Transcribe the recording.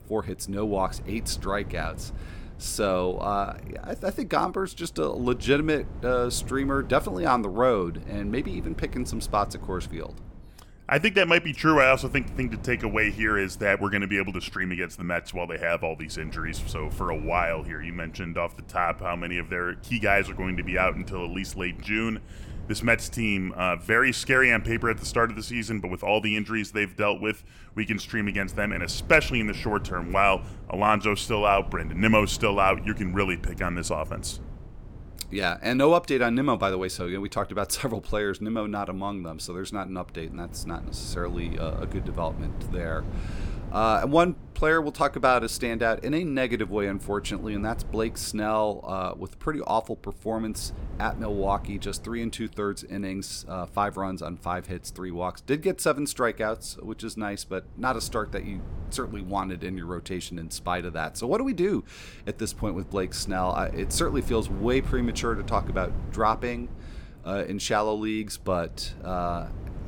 four hits no walks eight strikeouts so uh, I, th- I think gomber's just a legitimate uh, streamer definitely on the road and maybe even picking some spots at course field I think that might be true. I also think the thing to take away here is that we're going to be able to stream against the Mets while they have all these injuries. So, for a while here, you mentioned off the top how many of their key guys are going to be out until at least late June. This Mets team, uh, very scary on paper at the start of the season, but with all the injuries they've dealt with, we can stream against them. And especially in the short term, while Alonzo's still out, Brandon Nimmo's still out, you can really pick on this offense. Yeah, and no update on Nimmo, by the way. So, you know, we talked about several players, Nimmo not among them. So, there's not an update, and that's not necessarily a, a good development there. Uh, and one player we'll talk about a standout in a negative way, unfortunately, and that's Blake Snell uh, with pretty awful performance at Milwaukee, just three and two thirds innings, uh, five runs on five hits, three walks. Did get seven strikeouts, which is nice, but not a start that you. Certainly wanted in your rotation, in spite of that. So what do we do at this point with Blake Snell? I, it certainly feels way premature to talk about dropping uh, in shallow leagues, but